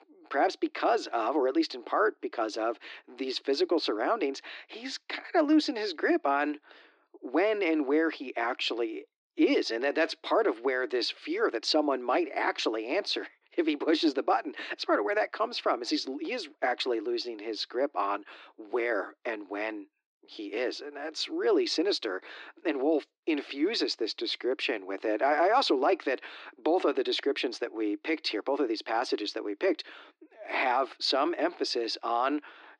Perhaps because of, or at least in part because of these physical surroundings, he's kind of losing his grip on when and where he actually is. And that, that's part of where this fear that someone might actually answer if he pushes the button, that's part of where that comes from. Is he's he is actually losing his grip on where and when. He is. And that's really sinister. And Wolf infuses this description with it. I-, I also like that both of the descriptions that we picked here, both of these passages that we picked, have some emphasis on